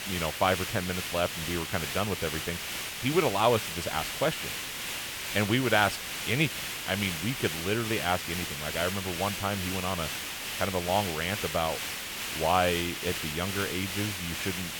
you know, 5 or 10 minutes left and we were kind of done with everything, he would allow us to just ask questions. And we would ask anything. I mean, we could literally ask anything. Like I remember one time he went on a kind of a long rant about why at the younger ages you shouldn't,